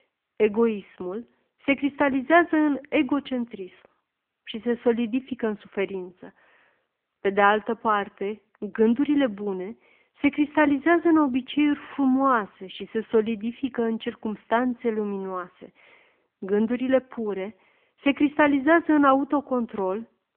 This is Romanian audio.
Egoismul se cristalizează în egocentrism și se solidifică în suferință. Pe de altă parte, gândurile bune se cristalizează în obiceiuri frumoase și se solidifică în circumstanțe luminoase. Gândurile pure se cristalizează în autocontrol